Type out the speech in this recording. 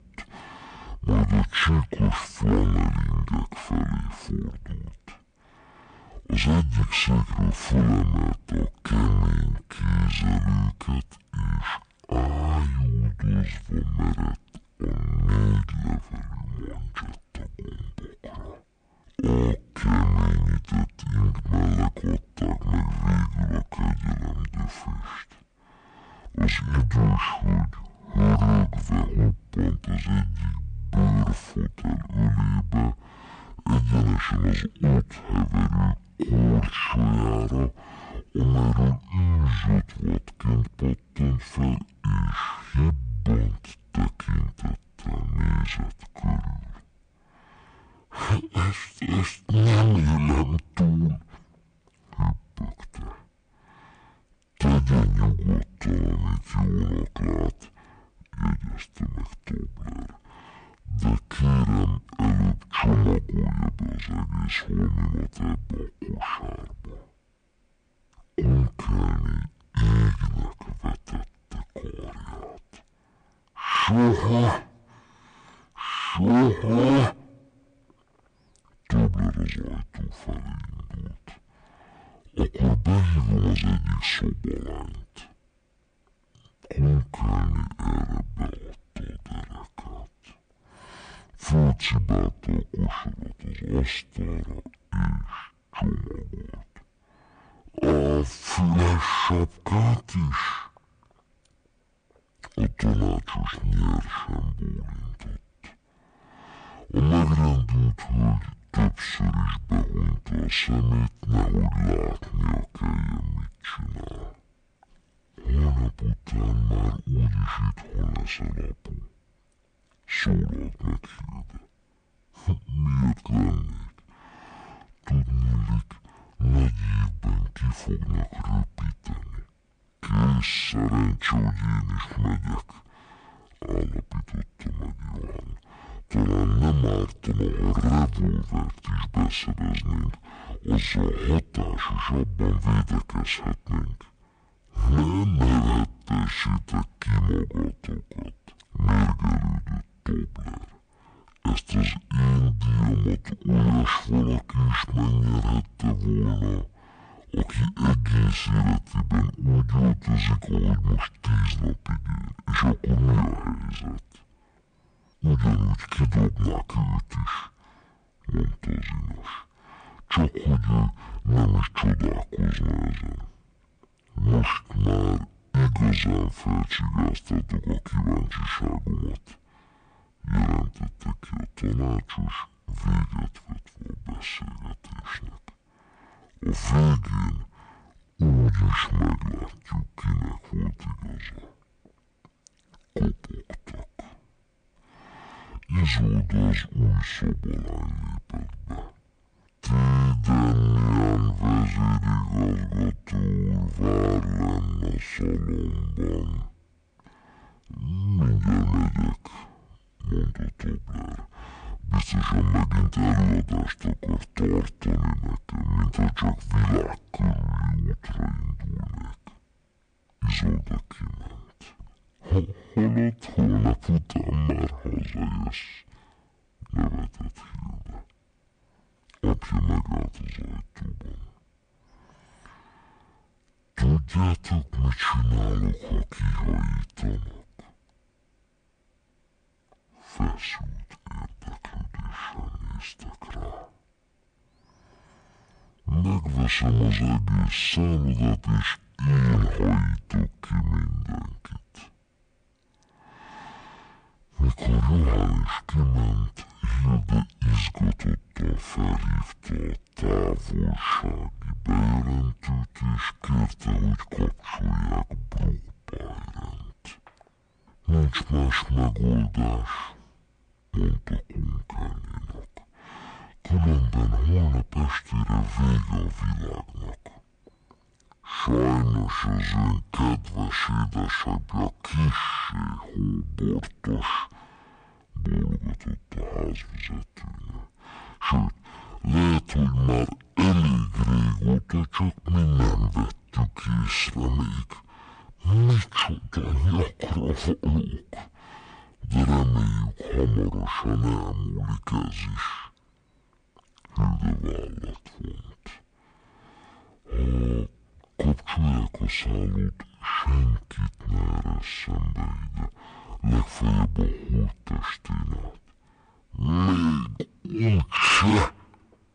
majd a csíkos flanelingek felé fordult. Az egyik székről fölemelte a kemény kézelőket, és ájúdozva merett a négy levelű gombokra. A keményített ing mellek adták meg végül a kegyelem döfést. Az idős hölgy hörögve huppant az egyik bőrfotel ölébe, egyenesen az ott heverő korcsajára, amelyről űzött vadként pattant fel, és hibbant tekintettel nézett körül. – Ezt, ezt nem élem túl! – hüppögte. – Tegyen nyugodtan, amit jónak lát! – jegyezte meg Tobler. – De kérem, előbb csomagolja be az egész holmimat ebbe a kosárba. Kunkelni égnek vetette karját. – Soha! Soha! – Tobler az ajtó felé indult. Akkor behívom az egyik szobalányt. Kunkelni erre beadta a derekát. Fölcibálta a kosarat az asztalra, és csomagolt. A füles sapkát is? A tanácsos nyersen bólintott. A megrendült hölgy többször is behunyta a szemét, nehogy látnia kelljen, mit csinál. Holnap után már úgyis itthon lesz a lapu. Szólalt meg Hilde. Miért lennék? Tudni, nagy évben ki fognak röpíteni. Kész, szerencse, hogy én is megyek állapította meg Johan. Talán nem ártana, ha revolvert is beszereznénk, azzal hatásosabban védekezhetnénk. Ne nevettessétek ki magatokat, mérgelődött Tobler. Ezt az én diamat olyas valaki is megnyerhette volna, aki egész életében úgy öltözik, ahogy most tíz napig én. És akkor mi a helyzet? Ugyanúgy kidobnák őt is, mondta az inas. Csak hogy ő nem is csodálkozna ezen. Most már igazán felcsigáztátok a kíváncsiságomat, jelentette ki a tanácsos, véget vetve a beszélgetésnek. A végén úgy is meglátjuk, kinek volt igaza kopogtak. Izolda az új szobalány lépett be. Ti, Dennyán vezérigazgató úr, vár lenne a szalomban. Mindjárt megyek, mondta Tobler. Biztosan megint előadást akar tartani nekem, mintha csak világ útra indulnék. Izolda kiment. Holott holnap után már hazajössz, nevetett Hilde. Apja megállt az ajtóban. Tudjátok, mit csinálok, ha kihajítanak? Feszült érdeklődéssel néztek rá. Megveszem az egész szállodát, és én hajítok ki mindenkit. Mikor Johannes kiment, Hilde izgatottan felhívta a távolsági bejelentőt, és kérte, hogy kapcsolják Brook Nincs más megoldás, mondta Kunkelné-nak. Különben holnap estére vége a világnak. Sajnos az ön kedves édesapja kissé hóbortos, bólogatott a házvezetőnő. Sőt, lehet, hogy már elég régóta, csak mi nem vettük észre még. Micsoda nyakra valók! De reméljük, hamarosan elmúlik ez is. Hilde vállat vont. Ha kapcsolják a szállót, senkit ne szembe be ide, legfeljebb a holttestén át. Még úgy se!